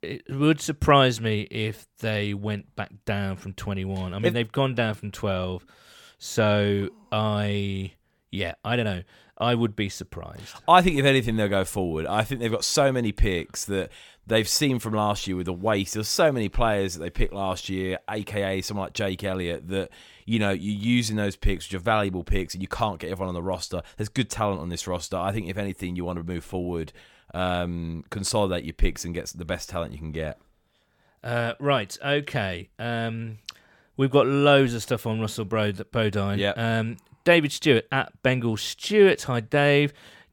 it would surprise me if they went back down from twenty one. I mean if, they've gone down from twelve, so I yeah I don't know. I would be surprised. I think if anything they'll go forward. I think they've got so many picks that they've seen from last year with a the waste. There's so many players that they picked last year, aka someone like Jake Elliott. That you know you're using those picks, which are valuable picks, and you can't get everyone on the roster. There's good talent on this roster. I think if anything you want to move forward. Um, consolidate your picks and get the best talent you can get. uh right, okay. um we've got loads of stuff on Russell Broad at Bodine. Yep. um David Stewart at Bengal Stewart. Hi Dave.